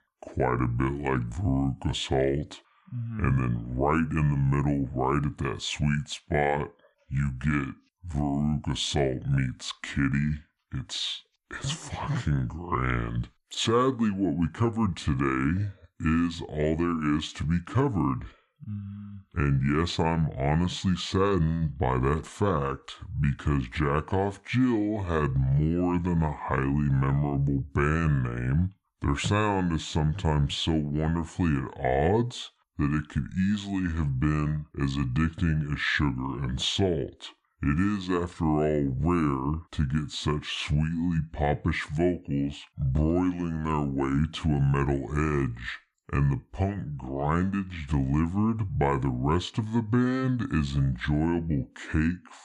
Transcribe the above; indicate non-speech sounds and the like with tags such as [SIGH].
quite a bit like Veruca Salt mm-hmm. and then right in the middle, right at that sweet spot, you get Veruca Salt meets Kitty. It's it's fucking [LAUGHS] grand. Sadly, what we covered today is all there is to be covered. Mm-hmm. And yes, I'm honestly saddened by that fact because Jack Off Jill had more than a highly memorable band name. Their sound is sometimes so wonderfully at odds that it could easily have been as addicting as sugar and salt. It is, after all, rare to get such sweetly poppish vocals broiling their way to a metal edge, and the punk grindage delivered by the rest of the band is enjoyable cake